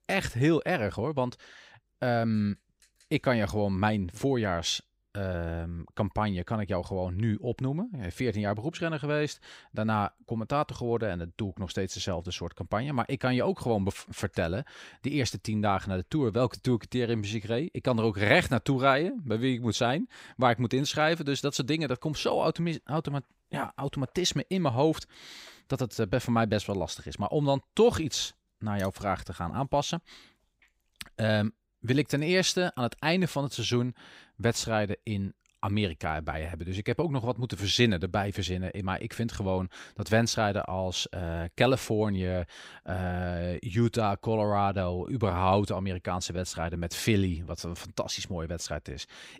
echt heel erg hoor. Want um, ik kan je gewoon mijn voorjaars. Um, campagne kan ik jou gewoon nu opnoemen. Hebt 14 jaar beroepsrenner geweest, daarna commentator geworden en dat doe ik nog steeds dezelfde soort campagne. Maar ik kan je ook gewoon bev- vertellen: de eerste 10 dagen na de tour, welke tour ik in muziek reed. Ik kan er ook recht naartoe rijden, bij wie ik moet zijn, waar ik moet inschrijven. Dus dat soort dingen, dat komt zo automi- automa- ja, automatisch in mijn hoofd dat het uh, voor mij best wel lastig is. Maar om dan toch iets naar jouw vraag te gaan aanpassen. Um, wil ik ten eerste aan het einde van het seizoen wedstrijden in Amerika erbij hebben? Dus ik heb ook nog wat moeten verzinnen, erbij verzinnen. Maar ik vind gewoon dat wedstrijden als uh, Californië, uh, Utah, Colorado, überhaupt de Amerikaanse wedstrijden met Philly, wat een fantastisch mooie wedstrijd is.